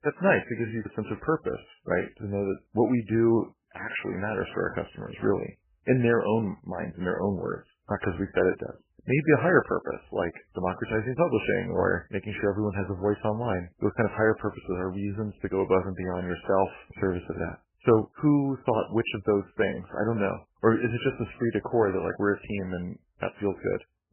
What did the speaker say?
That's nice, it gives you a sense of purpose, right? To know that what we do actually matters to our customers really in their own minds in their own words, not because we said it does. Maybe a higher purpose, like democratizing publishing or making sure everyone has a voice online. those kind of higher purposes are reasons to go above and beyond yourself in service of that. So who thought which of those things? I don't know. or is it just a esprit de corps that like we're a team and that feels good.